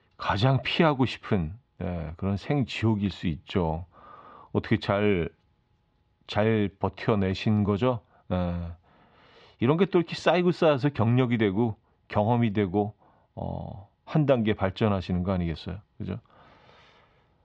가장 피하고 싶은, 예, 네, 그런 생지옥일 수 있죠. 어떻게 잘, 잘 버텨내신 거죠? 네. 이런 게또 이렇게 쌓이고 쌓여서 경력이 되고 경험이 되고, 어, 한 단계 발전하시는 거 아니겠어요? 그죠?